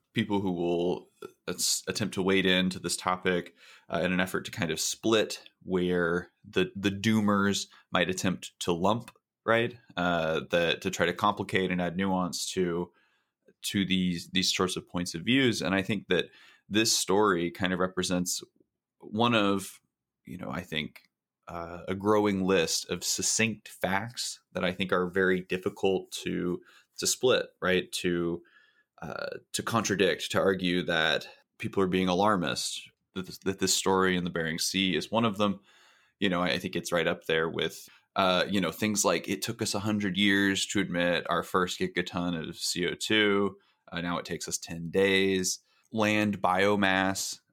people who will attempt to wade into this topic uh, in an effort to kind of split where the, the doomers might attempt to lump right uh, the, to try to complicate and add nuance to to these these sorts of points of views and i think that this story kind of represents one of, you know, I think uh, a growing list of succinct facts that I think are very difficult to, to split, right? To uh, to contradict, to argue that people are being alarmist, that this, that this story in the Bering Sea is one of them. You know, I think it's right up there with, uh, you know, things like it took us 100 years to admit our first gigaton of CO2. Uh, now it takes us 10 days. Land biomass.